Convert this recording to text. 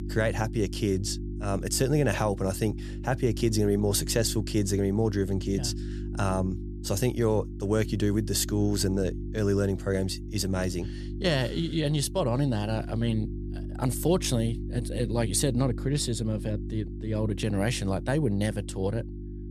create happier kids, um, it's certainly going to help. And I think happier kids are going to be more successful kids. They're going to be more driven kids. Yeah. Um, so I think your, the work you do with the schools and the early learning programs is amazing. Yeah. And you're spot on in that. I, I mean, unfortunately, it, it, like you said, not a criticism of the, the older generation. Like they were never taught it.